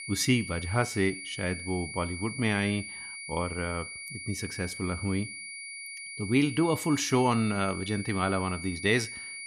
उसी वजह से शायद वो बॉलीवुड में आईं और इतनी सक्सेसफुल हुई तो we'll do a full show on वेजयंती Mala one of this days